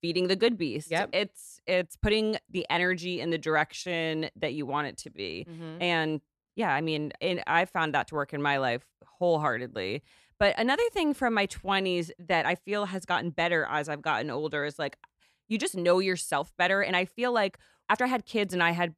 feeding the good beast. Yep. It's it's putting the energy in the direction that you want it to be. Mm-hmm. And yeah, I mean, and I found that to work in my life wholeheartedly. But another thing from my 20s that I feel has gotten better as I've gotten older is like you just know yourself better and I feel like after I had kids and I had